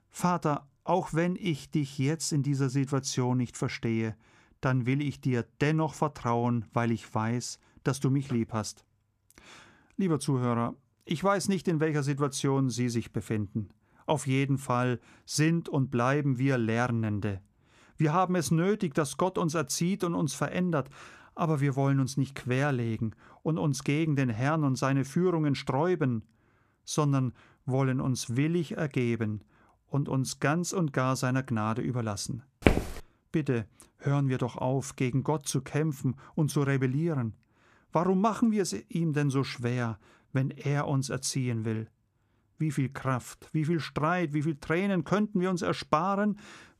Vater, auch wenn ich dich jetzt in dieser Situation nicht verstehe, dann will ich dir dennoch vertrauen, weil ich weiß, dass du mich lieb hast. Lieber Zuhörer, ich weiß nicht, in welcher Situation Sie sich befinden. Auf jeden Fall sind und bleiben wir Lernende. Wir haben es nötig, dass Gott uns erzieht und uns verändert, aber wir wollen uns nicht querlegen und uns gegen den Herrn und seine Führungen sträuben, sondern wollen uns willig ergeben und uns ganz und gar seiner Gnade überlassen. Bitte hören wir doch auf, gegen Gott zu kämpfen und zu rebellieren. Warum machen wir es ihm denn so schwer, wenn er uns erziehen will? Wie viel Kraft, wie viel Streit, wie viel Tränen könnten wir uns ersparen,